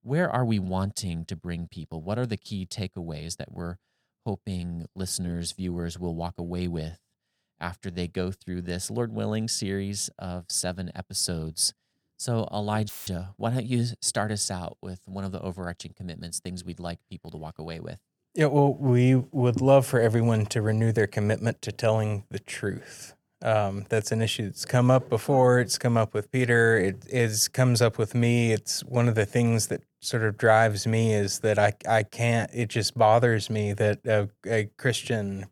Where are we wanting to bring people? What are the key takeaways that we're hoping listeners, viewers will walk away with after they go through this, Lord willing, series of seven episodes? So, Elijah, why don't you start us out with one of the overarching commitments, things we'd like people to walk away with? Yeah, well, we would love for everyone to renew their commitment to telling the truth. Um, that's an issue that's come up before. It's come up with Peter. It is comes up with me. It's one of the things that sort of drives me. Is that I I can't. It just bothers me that a, a Christian